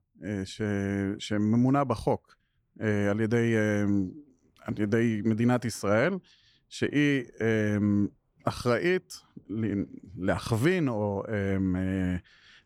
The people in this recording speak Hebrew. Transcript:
ש... שממונה בחוק אה, על, ידי, אה, על ידי מדינת ישראל, שהיא אה, אחראית. להכווין או, או, או